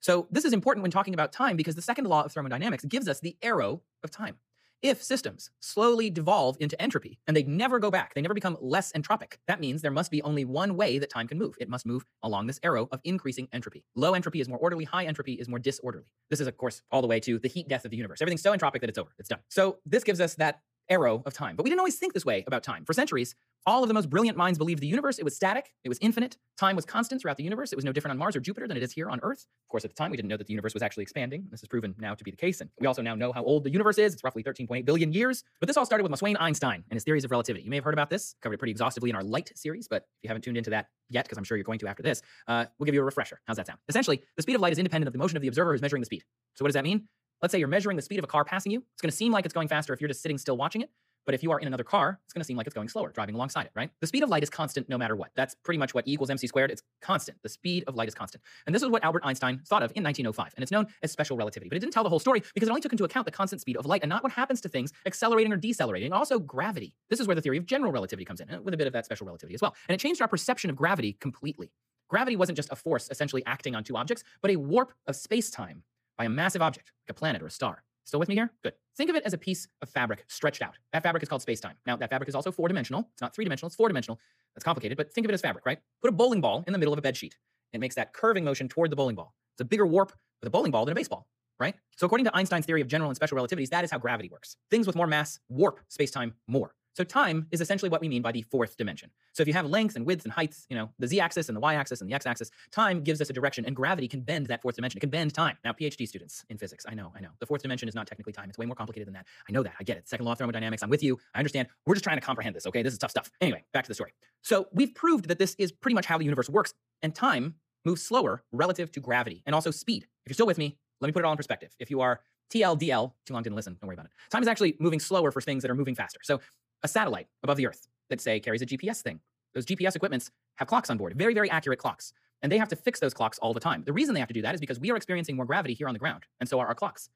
So, this is important when talking about time because the second law of thermodynamics gives us the arrow of time. If systems slowly devolve into entropy and they never go back, they never become less entropic, that means there must be only one way that time can move. It must move along this arrow of increasing entropy. Low entropy is more orderly. High entropy is more disorderly. This is, of course, all the way to the heat death of the universe. Everything's so entropic that it's over, it's done. So, this gives us that arrow of time. But we didn't always think this way about time. For centuries, all of the most brilliant minds believed the universe, it was static, it was infinite, time was constant throughout the universe. It was no different on Mars or Jupiter than it is here on Earth. Of course, at the time, we didn't know that the universe was actually expanding. This is proven now to be the case. And we also now know how old the universe is. It's roughly 13.8 billion years. But this all started with Moswain Einstein and his theories of relativity. You may have heard about this, covered it pretty exhaustively in our light series. But if you haven't tuned into that yet, because I'm sure you're going to after this, uh, we'll give you a refresher. How's that sound? Essentially, the speed of light is independent of the motion of the observer who's measuring the speed. So, what does that mean? Let's say you're measuring the speed of a car passing you. It's going to seem like it's going faster if you're just sitting still watching it, but if you are in another car, it's going to seem like it's going slower driving alongside it, right? The speed of light is constant no matter what. That's pretty much what E equals mc squared. It's Constant. The speed of light is constant. And this is what Albert Einstein thought of in 1905. And it's known as special relativity. But it didn't tell the whole story because it only took into account the constant speed of light and not what happens to things accelerating or decelerating. Also, gravity. This is where the theory of general relativity comes in, with a bit of that special relativity as well. And it changed our perception of gravity completely. Gravity wasn't just a force essentially acting on two objects, but a warp. Of space time by a massive object, like a planet or a star. Still with me here? Good. Think of it as a piece of fabric stretched out. That fabric is called space time. Now, that fabric is also four dimensional. It's not three dimensional, it's four dimensional. That's complicated, but think of it as fabric, right? Put a bowling ball in the middle of a bed sheet. It makes that curving motion toward the bowling ball. It's a bigger warp with a bowling ball than a baseball, right? So, according to Einstein's theory of general and special relativities, that is how gravity works. Things with more mass warp space time more. So, time is essentially what we mean by the fourth dimension. So if you have length and width and heights, you know, the z axis and the y axis and the x axis, time gives us a direction and gravity can bend that fourth dimension. It can bend time. Now PhD students in physics, I know, I know. The fourth dimension is not technically time. It's way more complicated than that. I know that. I get it. Second law of thermodynamics, I'm with you. I understand. We're just trying to comprehend this, okay? This is tough stuff. Anyway, back to the story. So, we've proved that this is pretty much how the universe works and time moves slower relative to gravity and also speed if you're still with me let me put it all in perspective if you are tldl too long didn't listen don't worry about it time is actually moving slower for things that are moving faster so a satellite above the earth that say carries a gps thing those gps equipments have clocks on board very very accurate clocks and they have to fix those clocks all the time. The reason they have to do that is because we are experiencing more gravity here on the ground, and so are our clocks.